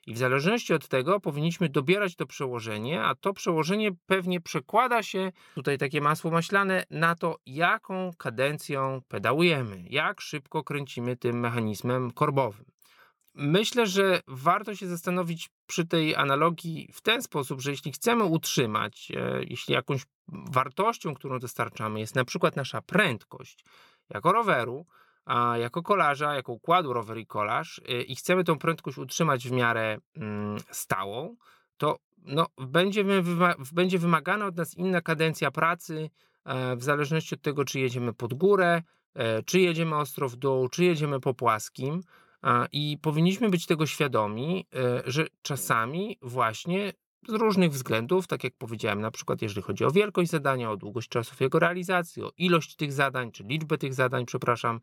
I w zależności od tego powinniśmy dobierać to przełożenie, a to przełożenie pewnie przekłada się tutaj takie masło maślane na to jaką kadencją pedałujemy, jak szybko kręcimy tym mechanizmem korbowym. Myślę, że warto się zastanowić przy tej analogii w ten sposób, że jeśli chcemy utrzymać e, jeśli jakąś wartością, którą dostarczamy, jest na przykład nasza prędkość jako roweru, a jako kolarza, jako układu rower i kolaż, i chcemy tą prędkość utrzymać w miarę stałą, to no, będziemy, będzie wymagana od nas inna kadencja pracy w zależności od tego, czy jedziemy pod górę, czy jedziemy ostro w dół, czy jedziemy po płaskim i powinniśmy być tego świadomi, że czasami właśnie... Z różnych względów, tak jak powiedziałem, na przykład jeżeli chodzi o wielkość zadania, o długość czasów jego realizacji, o ilość tych zadań czy liczbę tych zadań, przepraszam,